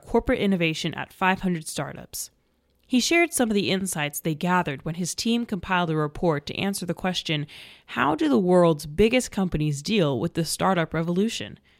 corporate innovation at 500 Startups. He shared some of the insights they gathered when his team compiled a report to answer the question: How do the world's biggest companies deal with the startup revolution?